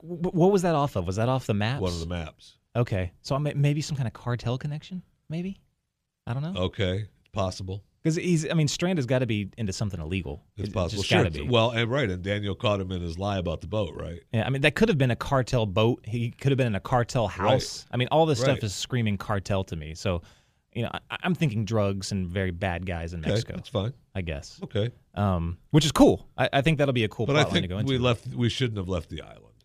what was that off of? Was that off the map? One of the maps. Okay, so uh, maybe some kind of cartel connection. Maybe I don't know. Okay, possible. Because he's—I mean—Strand has got to be into something illegal. It's, it's possible, well, sure. be Well, and, right, and Daniel caught him in his lie about the boat, right? Yeah, I mean that could have been a cartel boat. He could have been in a cartel house. Right. I mean, all this right. stuff is screaming cartel to me. So, you know, I, I'm thinking drugs and very bad guys in Mexico. Okay. That's fine. I guess. Okay, um, which is cool. I, I think that'll be a cool. But plot I think line to go into. we left. We shouldn't have left the island.